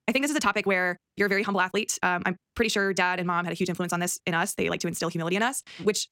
I think this is a topic where you're a very humble athlete um, I'm pretty sure Dad and mom had a huge influence on this in us. they like to instill humility in us, which